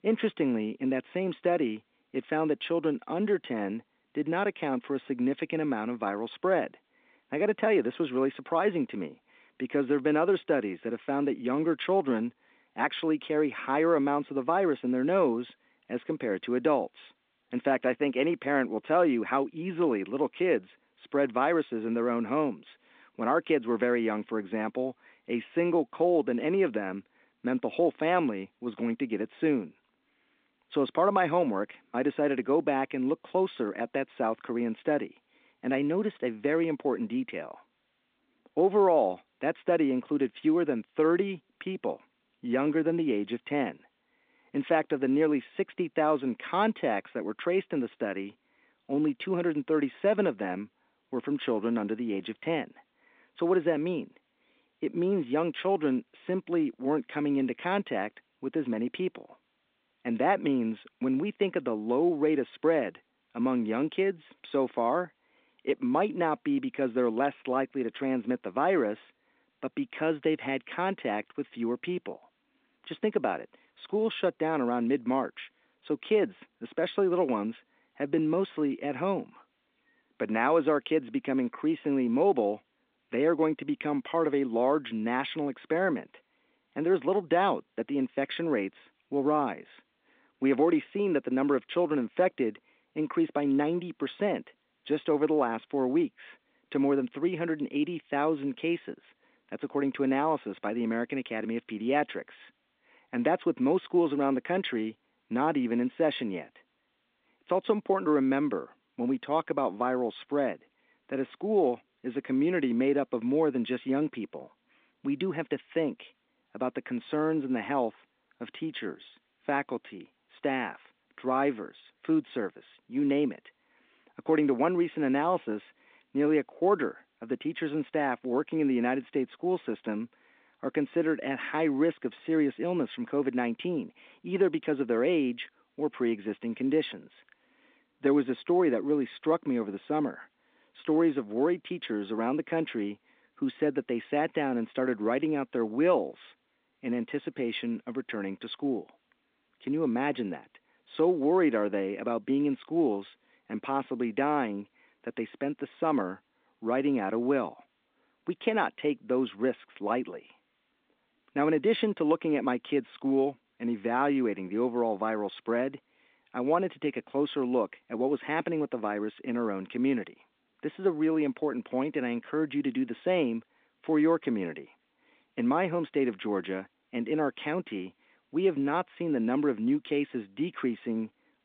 Interestingly, in that same study, it found that children under 10 did not account for a significant amount of viral spread. I gotta tell you, this was really surprising to me because there have been other studies that have found that younger children actually carry higher amounts of the virus in their nose as compared to adults. In fact, I think any parent will tell you how easily little kids spread viruses in their own homes. When our kids were very young, for example, a single cold in any of them meant the whole family was going to get it soon. So, as part of my homework, I decided to go back and look closer at that South Korean study. And I noticed a very important detail. Overall, that study included fewer than 30 people younger than the age of 10. In fact, of the nearly 60,000 contacts that were traced in the study, only 237 of them were from children under the age of 10. So, what does that mean? It means young children simply weren't coming into contact with as many people. And that means when we think of the low rate of spread among young kids so far, it might not be because they're less likely to transmit the virus, but because they've had contact with fewer people. Just think about it schools shut down around mid March, so kids, especially little ones, have been mostly at home. But now, as our kids become increasingly mobile, they are going to become part of a large national experiment, and there is little doubt that the infection rates will rise. We have already seen that the number of children infected increased by 90%. Just over the last four weeks, to more than 380,000 cases. That's according to analysis by the American Academy of Pediatrics. And that's with most schools around the country not even in session yet. It's also important to remember when we talk about viral spread that a school is a community made up of more than just young people. We do have to think about the concerns and the health of teachers, faculty, staff, drivers, food service, you name it. According to one recent analysis, nearly a quarter of the teachers and staff working in the United States school system are considered at high risk of serious illness from COVID 19, either because of their age or pre existing conditions. There was a story that really struck me over the summer stories of worried teachers around the country who said that they sat down and started writing out their wills in anticipation of returning to school. Can you imagine that? So worried are they about being in schools. And possibly dying, that they spent the summer writing out a will. We cannot take those risks lightly. Now, in addition to looking at my kids' school and evaluating the overall viral spread, I wanted to take a closer look at what was happening with the virus in our own community. This is a really important point, and I encourage you to do the same for your community. In my home state of Georgia and in our county, we have not seen the number of new cases decreasing